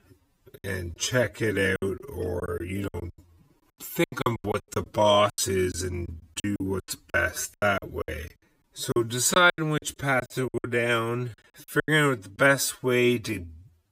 and check it out or, you know, think of what the boss is and do what's best that way. So decide which path to go down. Figuring out the best way to